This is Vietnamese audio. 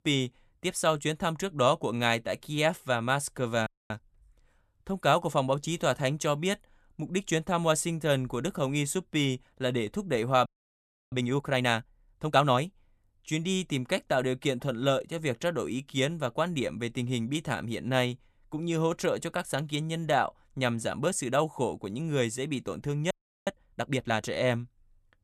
tiếp sau chuyến thăm trước đó của ngài tại Kiev và Moscow. Thông cáo của phòng báo chí Tòa Thánh cho biết, mục đích chuyến thăm Washington của Đức Hồng y Zuppi là để thúc đẩy hòa bình ở Ukraine. Thông cáo nói, chuyến đi tìm cách tạo điều kiện thuận lợi cho việc trao đổi ý kiến và quan điểm về tình hình bi thảm hiện nay, cũng như hỗ trợ cho các sáng kiến nhân đạo nhằm giảm bớt sự đau khổ của những người dễ bị tổn thương nhất, đặc biệt là trẻ em.